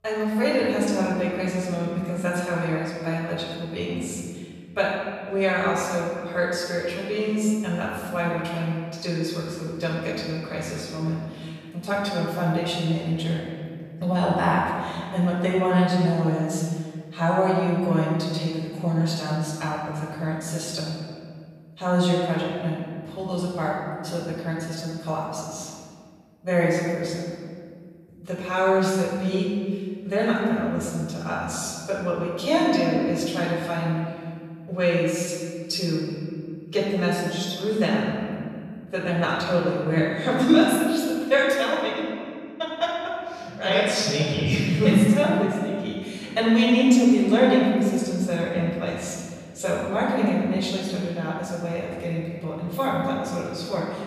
I'm afraid it has to have a big crisis moment because that's how we are as biological beings. But we are also heart spiritual beings, and that's why we're trying to do this work so we don't get to the crisis moment. I talked to a foundation manager a while back, and what they wanted to know is how are you going to take the cornerstones out of the current system? How is your project going to pull those apart so that the current system collapses? Very subversive. The powers that be, they're not going to listen to us. But what we can do is try to find ways to get the message through them that they're not totally aware of the message that they're telling. right? well, that's sneaky. it's totally sneaky. And we need to be learning from the systems that are in place so marketing have initially started out as a way of getting people informed. that was what it was for.